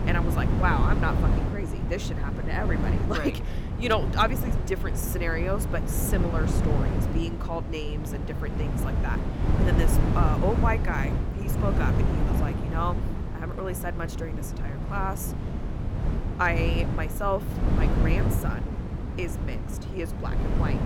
and I was like, wow, I'm not fucking crazy. This should happen to everybody. Like, right. you know, obviously it's different scenarios, but similar stories, being called names and different things like that. And then this uh, old white guy, he spoke up and he was like, you know, I haven't really said much during this entire class. I myself, my grandson is mixed. He is black and white,